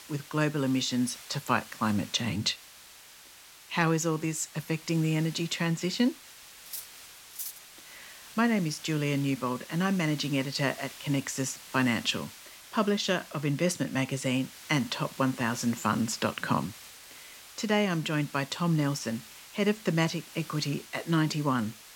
with global emissions to fight climate change. How is all this affecting the energy transition? My name is Julia Newbold and I'm managing editor at Connexus Financial, publisher of Investment Magazine and top1000funds.com. Today I'm joined by Tom Nelson, Head of Thematic Equity at 91,